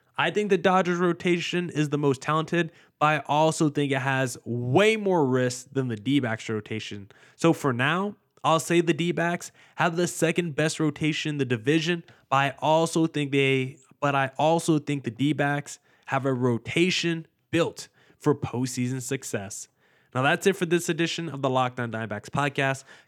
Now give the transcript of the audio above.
I think the Dodgers rotation is the most talented, but I also think it has way more risk than the D-Backs rotation. So for now, I'll say the D-Backs have the second best rotation in the division, but I also think they but I also think the D-Backs have a rotation built. For postseason success. Now that's it for this edition of the Lockdown Dimebacks podcast.